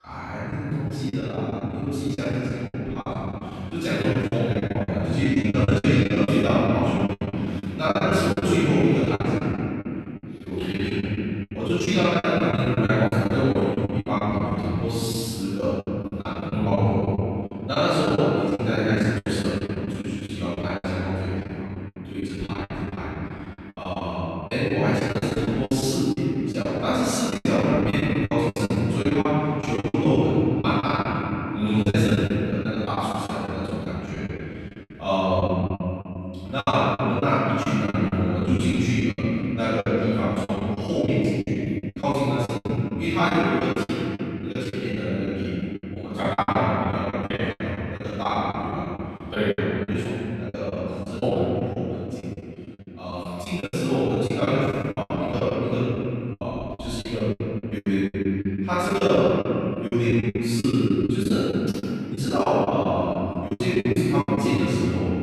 哎没有东西的啦，没有自己吓自己，我不怕什么，就讲这种会风凉话的啦，就是已经、嗯、可能就已经得罪到了好兄弟。那那个是我最后一个探险、嗯，有原因的，我就去到那个 Tunlin Brunei h o s 的，跟我一一般朋友，差不多十个男的，嗯、包括我。那那时候我已经在开始做摄影了，我就喜欢拍那些荒废的地方，就一直拍，一直拍，啊、呃，连我还记得是差不多四点下午，但是四点下午那边很靠近森林，所以它全部都很蛮暗的，就是在森林的那个大树下的那种感觉，嗯、呃，那我们那一群男人，我们就进去的那个地方，从后面进去，靠近那森林，因为它有一个前那个前面的那个野。我们就是不要、啊啊、不要让人家看到那个大门，对吗？对啊，我们就从那个这里那边后门进，啊，进、呃、的时候我们进到一个呃一个一个呃就是一个 building，它这个 building 是就是你知道呃有些屋子他们建的时候